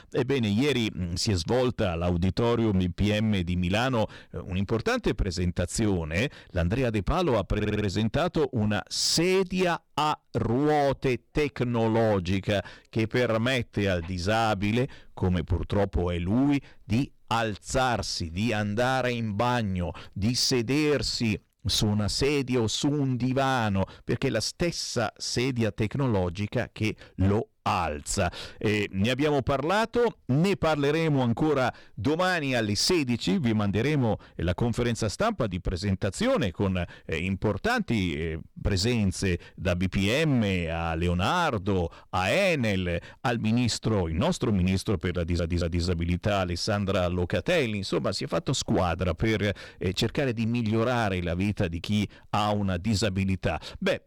Ebbene, ieri mh, si svolta all'Auditorium IPM di Milano un'importante presentazione, l'Andrea De Palo ha presentato una sedia a ruote tecnologica che permette al disabile, come purtroppo è lui, di alzarsi, di andare in bagno, di sedersi su una sedia o su un divano, perché è la stessa sedia tecnologica che lo Alza, e ne abbiamo parlato, ne parleremo ancora domani alle 16. Vi manderemo la conferenza stampa di presentazione con importanti presenze da BPM a Leonardo a Enel, al ministro, il nostro ministro per la disabilità Alessandra Locatelli. Insomma, si è fatto squadra per cercare di migliorare la vita di chi ha una disabilità. Beh,